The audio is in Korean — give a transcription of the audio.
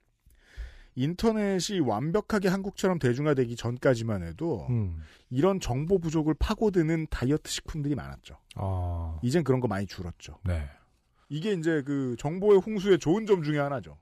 인터넷이 완벽하게 한국처럼 대중화되기 전까지만 해도 음. 이런 정보 부족을 파고드는 다이어트 식품들이 많았죠. 어. 이젠 그런 거 많이 줄었죠. 네. 이게 이제 그 정보의 홍수의 좋은 점 중에 하나죠.